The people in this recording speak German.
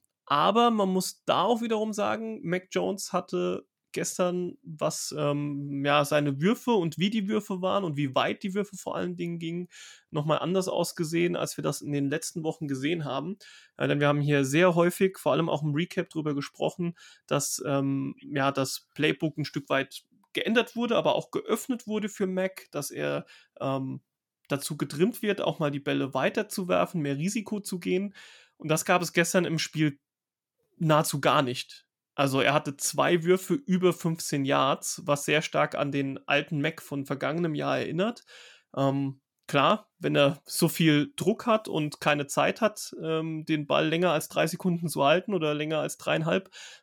aber man muss darauf wiederum sagen, mac jones hatte gestern was, ähm, ja seine würfe und wie die würfe waren und wie weit die würfe vor allen dingen gingen, nochmal anders ausgesehen als wir das in den letzten wochen gesehen haben. Äh, denn wir haben hier sehr häufig, vor allem auch im recap darüber gesprochen, dass ähm, ja, das playbook ein stück weit geändert wurde, aber auch geöffnet wurde für mac, dass er ähm, dazu getrimmt wird, auch mal die Bälle weiterzuwerfen, mehr Risiko zu gehen. Und das gab es gestern im Spiel nahezu gar nicht. Also er hatte zwei Würfe über 15 Yards, was sehr stark an den alten Mac von vergangenem Jahr erinnert. Ähm, klar, wenn er so viel Druck hat und keine Zeit hat, ähm, den Ball länger als drei Sekunden zu halten oder länger als dreieinhalb,